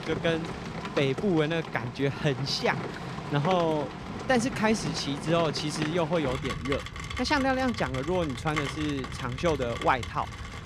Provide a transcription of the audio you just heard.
就跟。北部的那個感觉很像，然后但是开始骑之后，其实又会有点热。那像亮亮讲的，如果你穿的是长袖的外套